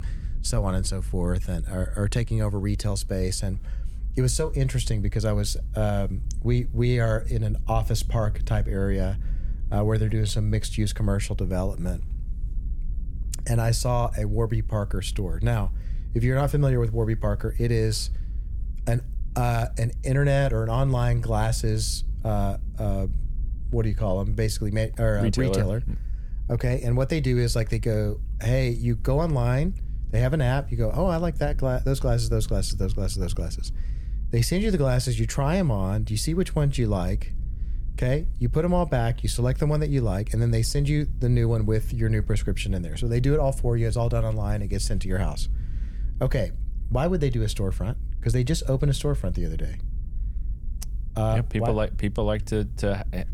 so on and so forth, and are taking over retail space. And it was so interesting because I was um, we we are in an office park type area uh, where they're doing some mixed use commercial development, and I saw a Warby Parker store. Now, if you're not familiar with Warby Parker, it is an uh, an internet or an online glasses uh, uh, what do you call them basically ma- or a retailer. retailer okay and what they do is like they go hey you go online they have an app you go oh i like that glass those glasses those glasses those glasses those glasses they send you the glasses you try them on do you see which ones you like okay you put them all back you select the one that you like and then they send you the new one with your new prescription in there so they do it all for you it's all done online it gets sent to your house okay why would they do a storefront because they just opened a storefront the other day. Uh, yeah, people what? like people like to to